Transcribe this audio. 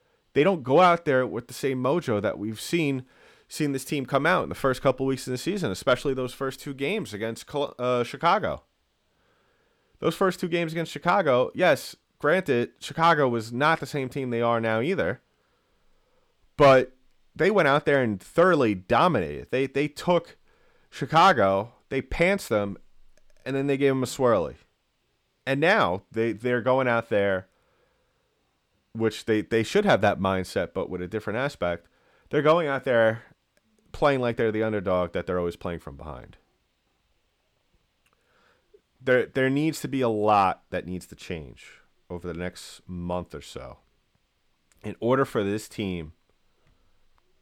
They don't go out there with the same mojo that we've seen seen this team come out in the first couple of weeks of the season, especially those first two games against uh, Chicago. Those first two games against Chicago, yes, granted, Chicago was not the same team they are now either, but they went out there and thoroughly dominated. They, they took Chicago, they pants them, and then they gave them a swirly. And now they, they're going out there, which they, they should have that mindset, but with a different aspect. They're going out there playing like they're the underdog that they're always playing from behind. There, there needs to be a lot that needs to change over the next month or so in order for this team